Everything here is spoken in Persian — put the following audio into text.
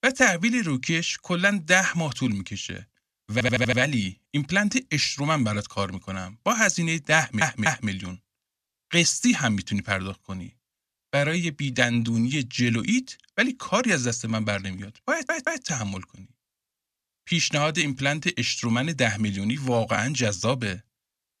و تحویل روکش کلا ده ماه طول میکشه ولی این ایمپلنت من برات کار میکنم با هزینه ده میلیون. قسطی هم میتونی پرداخت کنی برای بیدندونی جلویت ولی کاری از دست من بر نمیاد باید تحمل کنی پیشنهاد ایمپلنت اشترومن ده میلیونی واقعا جذابه